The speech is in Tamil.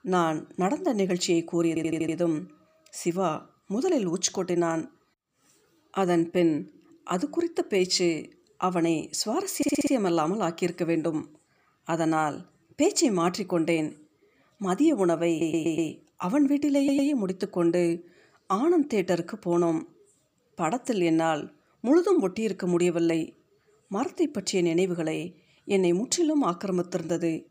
நான் நடந்த நிகழ்ச்சியை கூறியதும் சிவா முதலில் ஊச்சிக்கொட்டினான் அதன் பின் அது குறித்த பேச்சு அவனை சுவாரஸ்யமல்லாமல் ஆக்கியிருக்க வேண்டும் அதனால் பேச்சை மாற்றிக்கொண்டேன் கொண்டேன் மதிய உணவை அவன் வீட்டிலேயே முடித்துக்கொண்டு ஆனந்த் தேட்டருக்கு போனோம் படத்தில் என்னால் முழுதும் ஒட்டியிருக்க முடியவில்லை மரத்தை பற்றிய நினைவுகளை என்னை முற்றிலும் ஆக்கிரமித்திருந்தது